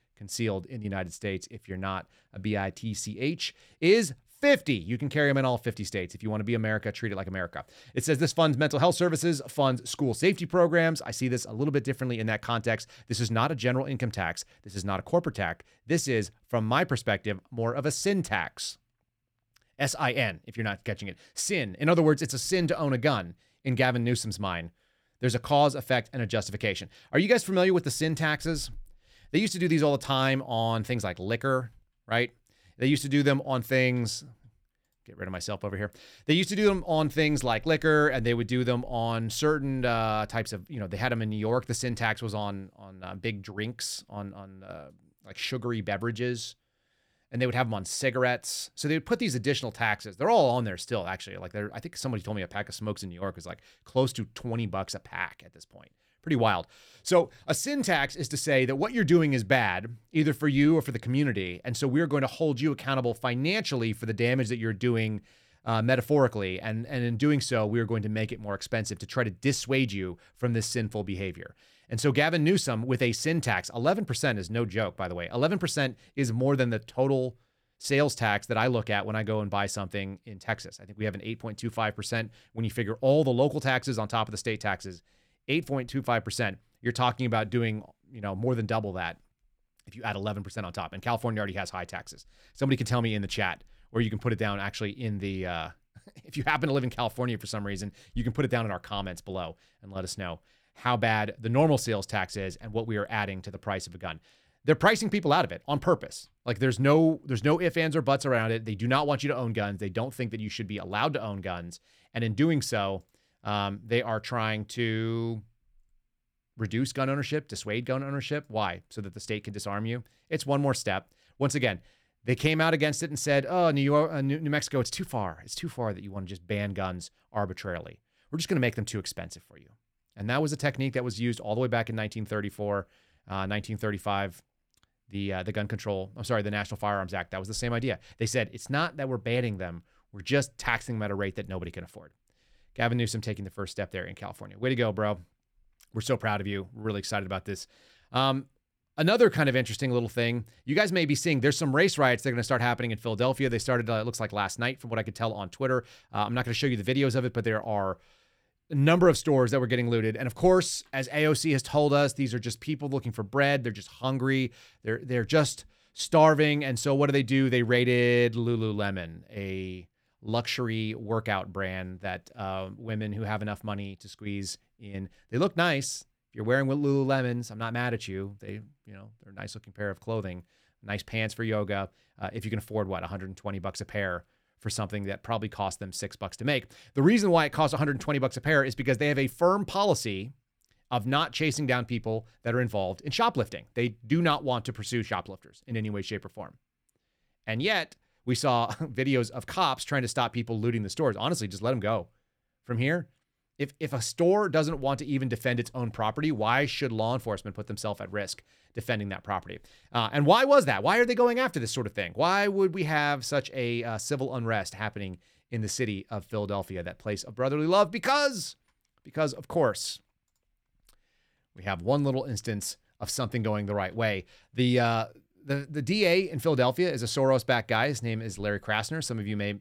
concealed in the United States if you're not a bitch is. 50. You can carry them in all 50 states. If you want to be America, treat it like America. It says this funds mental health services, funds school safety programs. I see this a little bit differently in that context. This is not a general income tax. This is not a corporate tax. This is, from my perspective, more of a sin tax. S I N, if you're not catching it. Sin. In other words, it's a sin to own a gun, in Gavin Newsom's mind. There's a cause, effect, and a justification. Are you guys familiar with the sin taxes? They used to do these all the time on things like liquor, right? They used to do them on things get rid of myself over here they used to do them on things like liquor and they would do them on certain uh, types of you know they had them in New York the syntax was on on uh, big drinks on on uh, like sugary beverages and they would have them on cigarettes so they would put these additional taxes they're all on there still actually like they're, I think somebody told me a pack of smokes in New York is like close to 20 bucks a pack at this point pretty wild so a syntax is to say that what you're doing is bad either for you or for the community and so we're going to hold you accountable financially for the damage that you're doing uh, metaphorically and, and in doing so we're going to make it more expensive to try to dissuade you from this sinful behavior and so gavin newsom with a syntax 11% is no joke by the way 11% is more than the total sales tax that i look at when i go and buy something in texas i think we have an 8.25% when you figure all the local taxes on top of the state taxes 8.25%. You're talking about doing, you know, more than double that if you add 11% on top and California already has high taxes. Somebody can tell me in the chat or you can put it down actually in the uh if you happen to live in California for some reason, you can put it down in our comments below and let us know how bad the normal sales tax is and what we are adding to the price of a gun. They're pricing people out of it on purpose. Like there's no there's no if ands or buts around it. They do not want you to own guns. They don't think that you should be allowed to own guns and in doing so, um, they are trying to reduce gun ownership, dissuade gun ownership. Why? So that the state can disarm you. It's one more step. Once again, they came out against it and said, "Oh, New York, New Mexico, it's too far. It's too far that you want to just ban guns arbitrarily. We're just going to make them too expensive for you." And that was a technique that was used all the way back in 1934, uh, 1935. The uh, the gun control. I'm oh, sorry, the National Firearms Act. That was the same idea. They said it's not that we're banning them. We're just taxing them at a rate that nobody can afford. Gavin Newsom taking the first step there in California. Way to go, bro. We're so proud of you. We're really excited about this. Um, another kind of interesting little thing you guys may be seeing there's some race riots that are going to start happening in Philadelphia. They started, uh, it looks like last night, from what I could tell on Twitter. Uh, I'm not going to show you the videos of it, but there are a number of stores that were getting looted. And of course, as AOC has told us, these are just people looking for bread. They're just hungry. They're, they're just starving. And so what do they do? They raided Lululemon, a luxury workout brand that uh, women who have enough money to squeeze in they look nice if you're wearing with lululemons I'm not mad at you they you know they're a nice looking pair of clothing nice pants for yoga uh, if you can afford what 120 bucks a pair for something that probably cost them 6 bucks to make the reason why it costs 120 bucks a pair is because they have a firm policy of not chasing down people that are involved in shoplifting they do not want to pursue shoplifters in any way shape or form and yet we saw videos of cops trying to stop people looting the stores. Honestly, just let them go. From here, if if a store doesn't want to even defend its own property, why should law enforcement put themselves at risk defending that property? Uh, and why was that? Why are they going after this sort of thing? Why would we have such a uh, civil unrest happening in the city of Philadelphia, that place of brotherly love? Because, because of course, we have one little instance of something going the right way. The uh, the, the DA in Philadelphia is a Soros back guy. His name is Larry Krasner. Some of you may